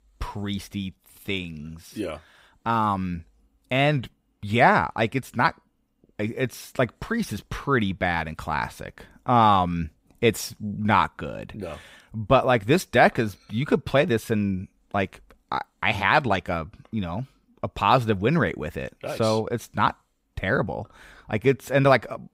priesty things. Yeah. Um, and yeah, like it's not, it's like priest is pretty bad in classic. Um, it's not good. No. But like this deck is, you could play this and like I, I had like a, you know, a positive win rate with it nice. so it's not terrible like it's and like